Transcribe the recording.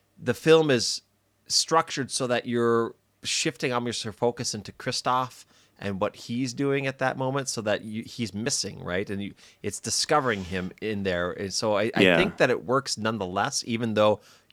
the film is structured so that you're shifting almost your focus into Kristoff. And what he's doing at that moment, so that he's missing, right? And it's discovering him in there. And so I I think that it works nonetheless, even though